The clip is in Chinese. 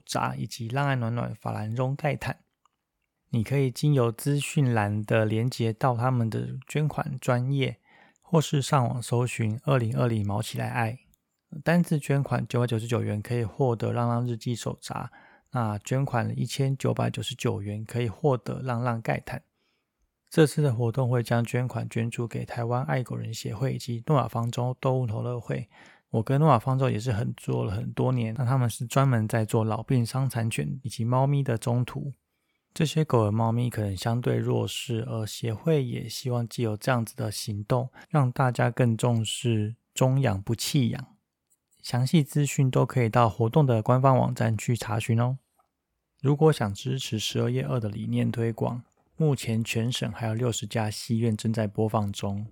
札》以及《浪爱暖暖法兰绒盖毯》。你可以经由资讯栏的连接到他们的捐款专页，或是上网搜寻“二零二零毛起来爱”，单次捐款九百九十九元可以获得《浪浪日记手札》，那捐款一千九百九十九元可以获得《浪浪盖毯》。这次的活动会将捐款捐助给台湾爱狗人协会以及诺瓦方舟都物筹乐会。我跟诺瓦方舟也是很做了很多年，那他们是专门在做老病伤残犬以及猫咪的中途。这些狗和猫咪可能相对弱势，而协会也希望藉由这样子的行动，让大家更重视中养不弃养。详细资讯都可以到活动的官方网站去查询哦。如果想支持十二月二的理念推广。目前全省还有六十家戏院正在播放中